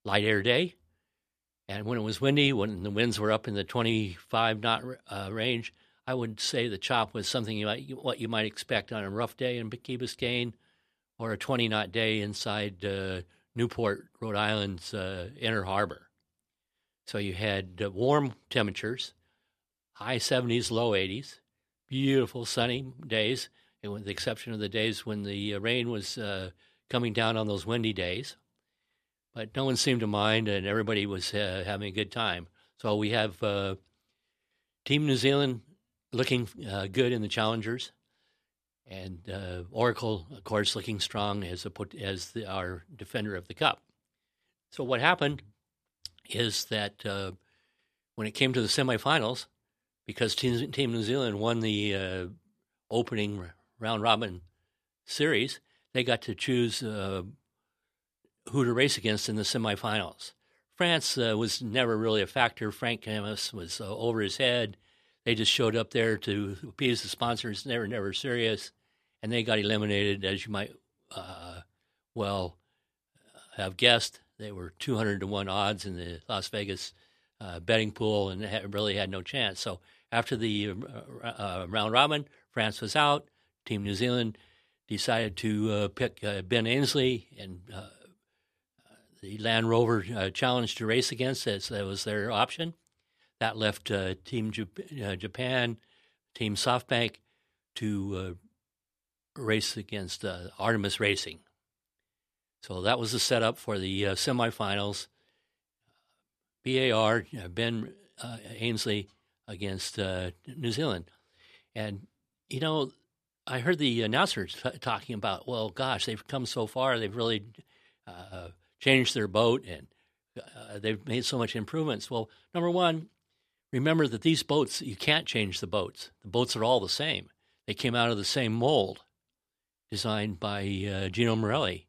light air day. And when it was windy, when the winds were up in the 25 knot r- uh, range. I would say the chop was something you might, you, what you might expect on a rough day in Bikie Biscayne, or a 20 knot day inside uh, Newport, Rhode Island's uh, inner harbor. So you had uh, warm temperatures, high 70s, low 80s, beautiful sunny days, and with the exception of the days when the uh, rain was uh, coming down on those windy days. But no one seemed to mind, and everybody was uh, having a good time. So we have uh, Team New Zealand. Looking uh, good in the challengers. And uh, Oracle, of course, looking strong as, a put, as the, our defender of the cup. So, what happened is that uh, when it came to the semifinals, because Team, Team New Zealand won the uh, opening round robin series, they got to choose uh, who to race against in the semifinals. France uh, was never really a factor, Frank Camus was uh, over his head. They just showed up there to appease the sponsors. And they were never serious, and they got eliminated, as you might uh, well have guessed. They were two hundred to one odds in the Las Vegas uh, betting pool, and had, really had no chance. So after the uh, uh, round robin, France was out. Team New Zealand decided to uh, pick uh, Ben Ainsley and uh, the Land Rover uh, challenge to race against. It, so that was their option that left uh, team japan, team softbank, to uh, race against uh, artemis racing. so that was the setup for the uh, semifinals, b.a.r. You know, ben uh, ainsley against uh, new zealand. and, you know, i heard the announcers t- talking about, well, gosh, they've come so far, they've really uh, changed their boat, and uh, they've made so much improvements. well, number one, Remember that these boats, you can't change the boats. The boats are all the same. They came out of the same mold designed by uh, Gino Morelli